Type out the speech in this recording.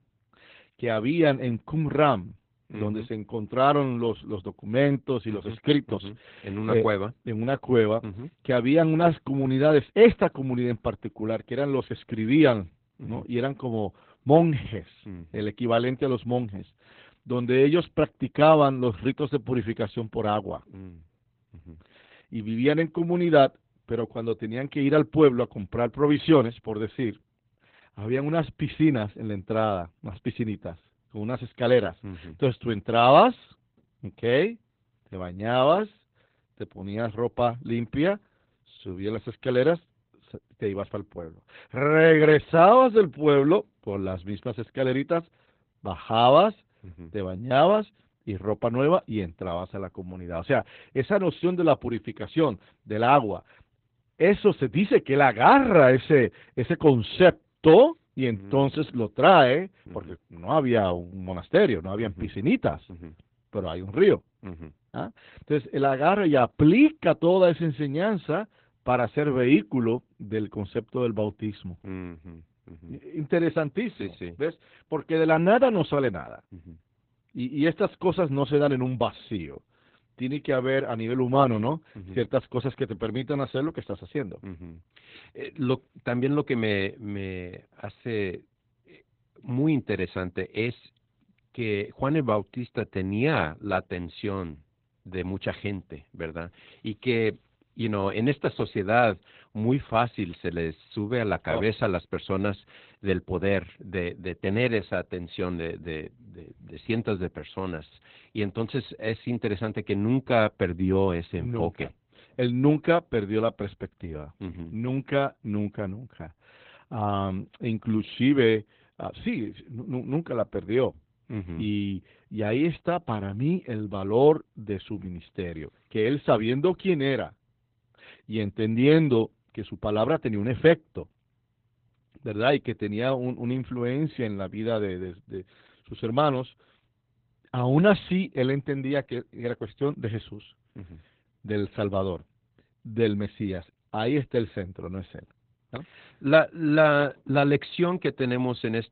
que habían en cumram uh-huh. donde se encontraron los, los documentos y uh-huh. los escritos. Uh-huh. En una eh, cueva. En una cueva, uh-huh. que habían unas comunidades, esta comunidad en particular, que eran los que escribían, uh-huh. ¿no? y eran como monjes, uh-huh. el equivalente a los monjes, donde ellos practicaban los ritos de purificación por agua. Uh-huh. Y vivían en comunidad, pero cuando tenían que ir al pueblo a comprar provisiones, por decir, había unas piscinas en la entrada, unas piscinitas, con unas escaleras. Uh-huh. Entonces tú entrabas, okay, te bañabas, te ponías ropa limpia, subías las escaleras, te ibas para el pueblo. Regresabas del pueblo, por las mismas escaleras, bajabas, uh-huh. te bañabas y ropa nueva, y entrabas a la comunidad. O sea, esa noción de la purificación del agua, eso se dice que él agarra ese, ese concepto, y entonces uh-huh. lo trae, porque uh-huh. no había un monasterio, no habían uh-huh. piscinitas, uh-huh. pero hay un río. Uh-huh. ¿Ah? Entonces, él agarra y aplica toda esa enseñanza para ser vehículo del concepto del bautismo. Uh-huh. Uh-huh. Interesantísimo, sí, sí. ¿ves? Porque de la nada no sale nada. Uh-huh. Y, y estas cosas no se dan en un vacío. Tiene que haber, a nivel humano, ¿no? uh-huh. ciertas cosas que te permitan hacer lo que estás haciendo. Uh-huh. Eh, lo, también lo que me, me hace muy interesante es que Juan el Bautista tenía la atención de mucha gente, ¿verdad? Y que... You know, en esta sociedad, muy fácil se les sube a la cabeza a oh. las personas del poder de, de tener esa atención de, de, de, de cientos de personas. Y entonces es interesante que nunca perdió ese enfoque. Nunca. Él nunca perdió la perspectiva. Uh-huh. Nunca, nunca, nunca. Um, inclusive, uh, sí, n- nunca la perdió. Uh-huh. Y, y ahí está para mí el valor de su ministerio, que él sabiendo quién era, y entendiendo que su palabra tenía un efecto, ¿verdad? Y que tenía un, una influencia en la vida de, de, de sus hermanos, aún así él entendía que era cuestión de Jesús, uh-huh. del Salvador, del Mesías. Ahí está el centro, no es Él. ¿no? La, la, la lección que tenemos en